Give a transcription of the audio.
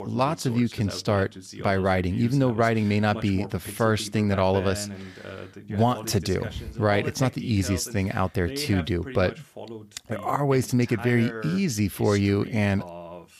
lots of you can start by writing, even though writing may not be the first thing that all of us want to do, right? It's not the easiest thing out there to do, but there are ways to make it very easy for you. And